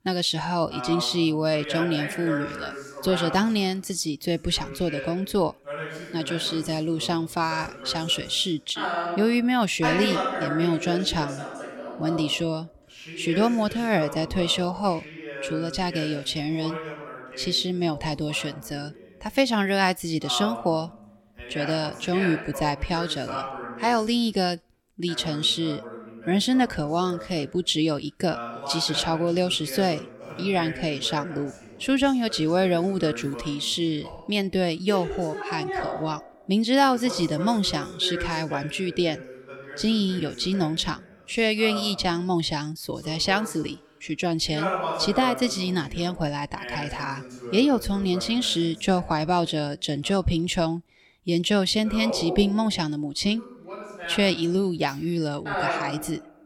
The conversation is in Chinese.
那个时候已经是一位中年妇女了，做着当年自己最不想做的工作，那就是在路上发香水试纸。由于没有学历，也没有专长，温迪说，许多模特儿在退休后，除了嫁给有钱人，其实没有太多选择。她非常热爱自己的生活。觉得终于不再飘着了。还有另一个历程是，人生的渴望可以不只有一个，即使超过六十岁，依然可以上路。书中有几位人物的主题是面对诱惑和渴望，明知道自己的梦想是开玩具店、经营有机农场，却愿意将梦想锁在箱子里去赚钱，期待自己哪天回来打开它。也有从年轻时就怀抱着拯救贫穷。研究先天疾病梦想的母亲，却一路养育了五个孩子